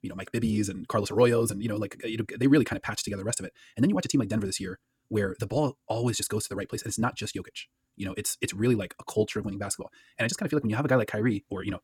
you know Mike Bibby's and Carlos Arroyos and you know like you know, they really kind of patched together the rest of it. And then you watch a team like Denver this year where the ball always just goes to the right place, and it's not just Jokic. You know, it's it's really like a culture of winning basketball. And I just kind of feel like when you have a guy like Kyrie or, you know,